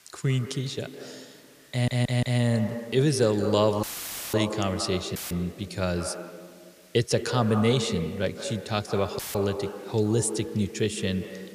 queen Keisha, and it was a lovely conversation because it's a combination like right? she talks about holistic holistic nutrition